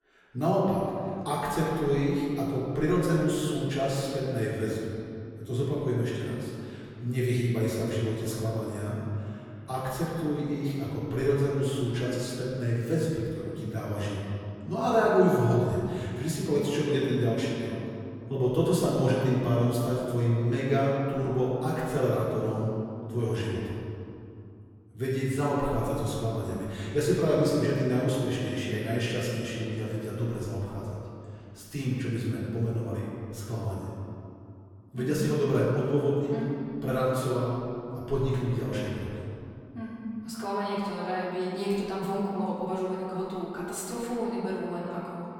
Naopak, akceptuj ich ako prirodzenú súčasť spätnej väzby. Ja to zopakujem ešte raz. Nevyhýbaj sa v živote sklamaniam, Akceptuj ich ako prirodzenú súčasť spätnej väzby, ktorú ti dáva život. No a reaguj vhodne. Vždy si povedz, čo bude ten ďalší krok. Lebo toto sa môže tým pádom stať tvojim mega turbo-akcelerátorom tvojho života. Vedieť zaobchádzať so sklamaniami. Ja si práve myslím, že tí najúspešnejší aj najšťastnejší ľudia vedia dobre zaobchádzať s tým, čo by sme pomenovali sklamanie. Vedia mm-hmm. si ho dobre odôvodniť, mm-hmm. prerámcovať a podniknúť ďalšie kroky. Mm-hmm. A sklamanie, ktoré by niekto tam vonku mohol považovať ako hotovú katastrofu, oni berú len ako